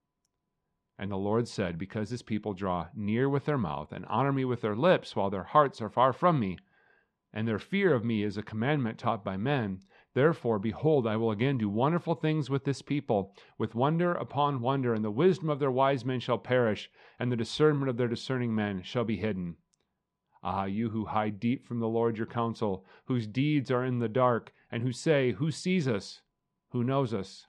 And the Lord said, Because this people draw near with their mouth and honor me with their lips, while their hearts are far from me, and their fear of me is a commandment taught by men, therefore, behold, I will again do wonderful things with this people, with wonder upon wonder, and the wisdom of their wise men shall perish, and the discernment of their discerning men shall be hidden. Ah, you who hide deep from the Lord your counsel, whose deeds are in the dark and who say, who sees us? Who knows us?